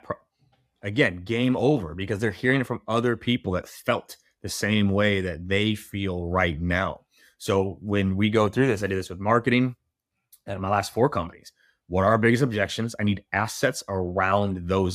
Pro- Again, game over because they're hearing it from other people that felt the same way that they feel right now. So when we go through this, I do this with marketing at my last four companies, what are our biggest objections? I need assets around